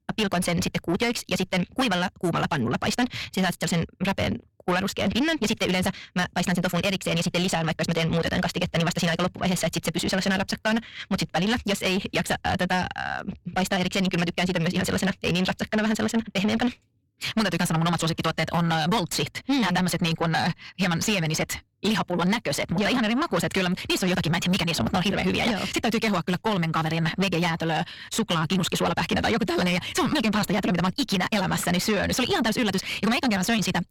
Pilkon sen sitten kuutioiksi ja sitten kuivalla, kuumalla pannulla paistan. Se saa sitten sellaisen rapeen, kullaruskeen pinnan. Ja sitten yleensä mä paistan sen tofun erikseen ja sitten lisään, vaikka jos mä teen muuta jotain kastiketta, niin vasta siinä aika loppuvaiheessa, että sitten se pysyy sellaisena rapsakkaana. Mutta sitten välillä, jos ei jaksa äh, tota, äh, paistaa erikseen, niin kyllä mä tykkään siitä myös ihan sellaisena, ei niin rapsakkana, vähän sellaisena pehmeämpänä. Mun täytyy myös sanoa, mun omat suosikkituotteet on Boltsit. Mm. Nämä tämmöiset niin hieman siemeniset lihapullan näköiset, mutta Joo. ihan eri makuiset kyllä. Niissä on jotakin, mä en tiedä mikä niissä on, mutta ne on hirveän hyviä. Sitten täytyy kehoa kyllä kolmen kaverin vege suklaa, kinuski, suolapähkinä tai joku tällainen. Ja se on melkein parasta jäätölöä, mitä mä oon ikinä elämässäni syönyt. Se oli ihan täys yllätys. Ja kun mä ekan kerran söin sitä,